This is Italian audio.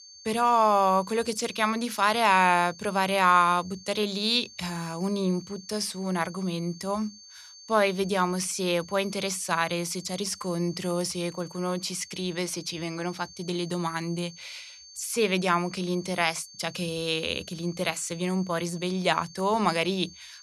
però quello che cerchiamo di fare è provare a buttare lì eh, un input su un argomento, poi vediamo se può interessare, se c'è riscontro, se qualcuno ci scrive, se ci vengono fatte delle domande. Se vediamo che l'interesse, cioè che, che l'interesse viene un po' risvegliato, magari